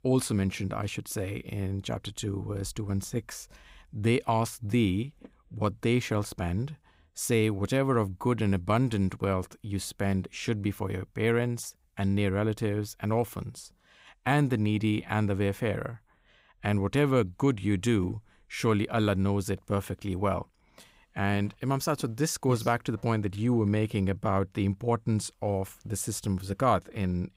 also mentioned i should say in chapter two verse two and six they ask thee what they shall spend say whatever of good and abundant wealth you spend should be for your parents and near relatives and orphans and the needy and the wayfarer and whatever good you do surely allah knows it perfectly well and Imam sa so this goes yes. back to the point that you were making about the importance of the system of zakat in,